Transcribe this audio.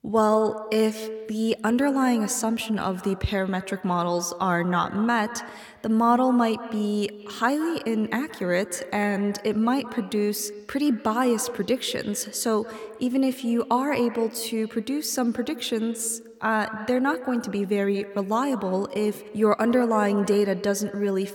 Well, if the underlying assumption of the parametric models are not met, the model might be highly inaccurate and it might produce pretty biased predictions. So, even if you are able to produce some predictions, uh, they're not going to be very reliable if your underlying data doesn't really